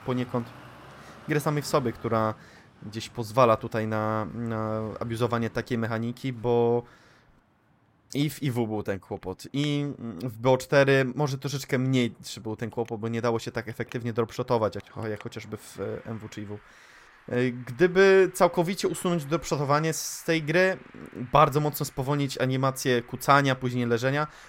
poniekąd gry samej w sobie, która... Gdzieś pozwala tutaj na, na abuzowanie takiej mechaniki, bo I w IW był ten kłopot i w BO4 może troszeczkę mniej czy był ten kłopot, bo nie dało się tak efektywnie dropshotować jak Chociażby w MW czy W. Gdyby całkowicie usunąć dropshotowanie z tej gry Bardzo mocno spowolnić animację kucania, później leżenia